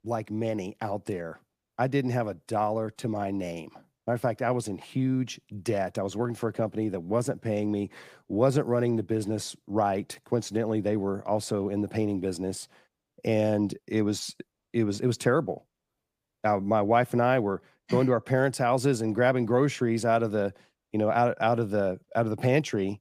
like many out there. I didn't have a dollar to my name. Matter of fact, I was in huge debt. I was working for a company that wasn't paying me, wasn't running the business right. Coincidentally, they were also in the painting business, and it was it was it was terrible. Now, my wife and I were going to our parents' houses and grabbing groceries out of the you know out, out of the out of the pantry